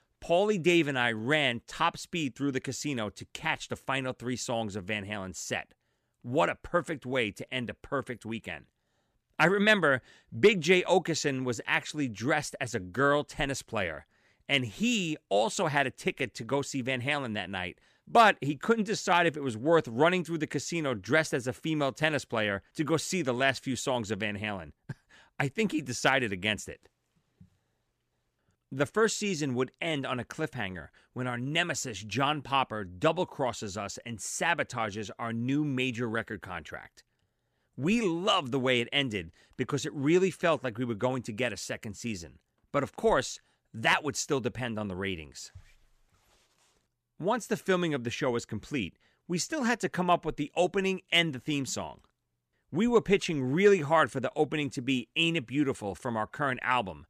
Paulie Dave and I ran top speed through the casino to catch the final three songs of Van Halen's set. What a perfect way to end a perfect weekend! I remember Big J. Okison was actually dressed as a girl tennis player. And he also had a ticket to go see Van Halen that night, but he couldn't decide if it was worth running through the casino dressed as a female tennis player to go see the last few songs of Van Halen. I think he decided against it. The first season would end on a cliffhanger when our nemesis, John Popper, double crosses us and sabotages our new major record contract. We loved the way it ended because it really felt like we were going to get a second season. But of course, that would still depend on the ratings. Once the filming of the show was complete, we still had to come up with the opening and the theme song. We were pitching really hard for the opening to be Ain't It Beautiful from our current album,